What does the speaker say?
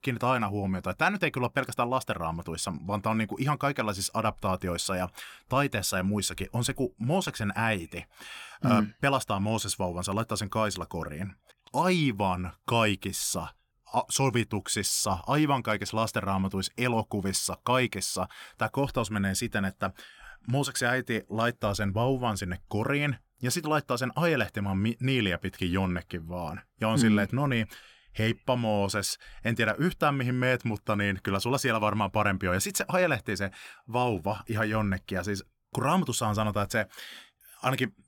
kiinnitän aina huomiota, että tämä nyt ei kyllä ole pelkästään lastenraamatuissa, vaan tämä on niin kuin ihan kaikenlaisissa adaptaatioissa ja taiteessa ja muissakin, on se, kun Mooseksen äiti mm. pelastaa Mooses-vauvansa laittaa sen kaislakoriin. Aivan kaikissa sovituksissa, aivan kaikissa lastenraamatuissa, elokuvissa, kaikissa, tämä kohtaus menee siten, että Mooseksen äiti laittaa sen vauvan sinne koriin ja sitten laittaa sen ajelehtimaan niiliä pitkin jonnekin vaan. Ja on mm. silleen, että no niin, heippa Mooses, en tiedä yhtään mihin meet, mutta niin kyllä sulla siellä varmaan parempi on. Ja sitten se hajelehtii se vauva ihan jonnekin. Ja siis kun on sanotaan, että se Ainakin,